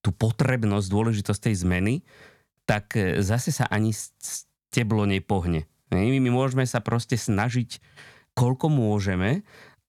tú potrebnosť, dôležitosť tej zmeny, tak zase sa ani steblo nepohne. My môžeme sa proste snažiť, koľko môžeme,